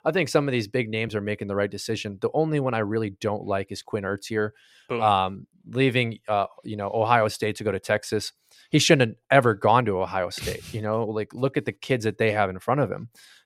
I think some of these big names are making the right decision. The only one I really don't like is Quinn Ertz here, mm-hmm. um, leaving uh, you know, Ohio State to go to Texas. He shouldn't have ever gone to Ohio State, you know. like look at the kids that they have in front of him.